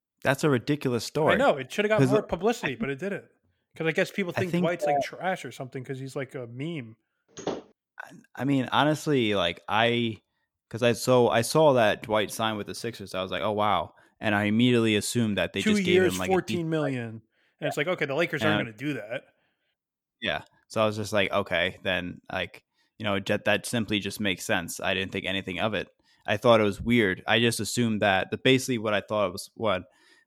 That's a ridiculous story. I know. It should have got more publicity, I, but it didn't. Because I guess people think, think Dwight's that, like trash or something because he's like a meme. I, I mean, honestly, like, I. Cause I so I saw that Dwight signed with the Sixers, I was like, oh wow, and I immediately assumed that they Two just years, gave him like fourteen a deep million, fight. and yeah. it's like, okay, the Lakers and aren't going to do that. Yeah, so I was just like, okay, then like you know that, that simply just makes sense. I didn't think anything of it. I thought it was weird. I just assumed that. But basically, what I thought was what